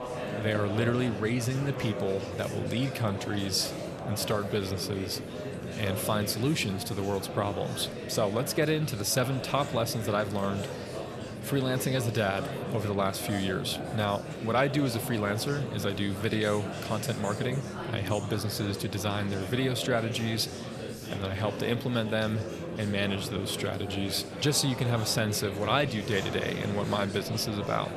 They are literally raising the people that will lead countries and start businesses and find solutions to the world's problems. So, let's get into the seven top lessons that I've learned freelancing as a dad over the last few years. Now, what I do as a freelancer is I do video content marketing. I help businesses to design their video strategies, and then I help to implement them and manage those strategies, just so you can have a sense of what I do day to day and what my business is about.